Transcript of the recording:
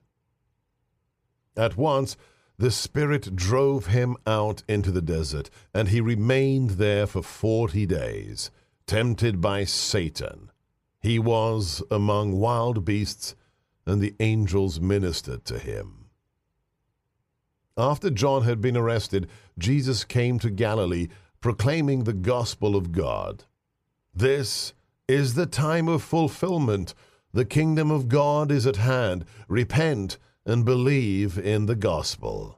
At once the Spirit drove him out into the desert, and he remained there for forty days, tempted by Satan. He was among wild beasts, and the angels ministered to him. After John had been arrested, Jesus came to Galilee, proclaiming the gospel of God. This is the time of fulfillment. The kingdom of God is at hand. Repent and believe in the gospel.